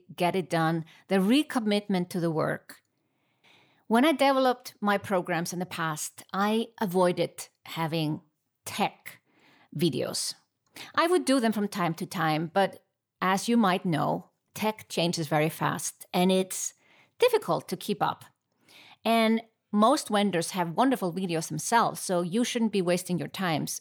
get it done, the recommitment to the work. When I developed my programs in the past, I avoided having tech videos. I would do them from time to time, but as you might know, tech changes very fast, and it's difficult to keep up. And most vendors have wonderful videos themselves, so you shouldn't be wasting your time